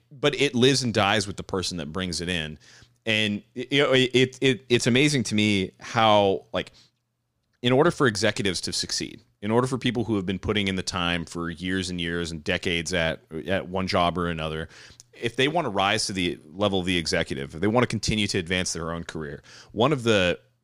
but it lives and dies with the person that brings it in. And it it, it, it it's amazing to me how like in order for executives to succeed, in order for people who have been putting in the time for years and years and decades at, at one job or another, if they want to rise to the level of the executive, if they want to continue to advance their own career, one of the